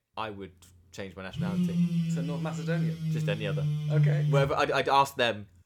I would change my nationality. So North Macedonian? Just any other. Okay. Whatever, I'd, I'd ask them